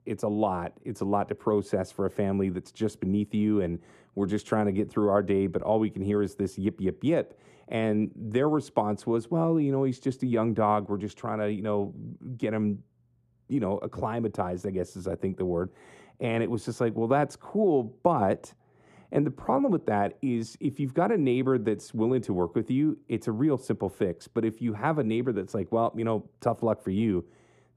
it's a lot. It's a lot to process for a family that's just beneath you and we're just trying to get through our day, but all we can hear is this yip yip yip." And their response was, "Well, you know, he's just a young dog. We're just trying to, you know, get him you know acclimatized i guess is i think the word and it was just like well that's cool but and the problem with that is if you've got a neighbor that's willing to work with you it's a real simple fix but if you have a neighbor that's like well you know tough luck for you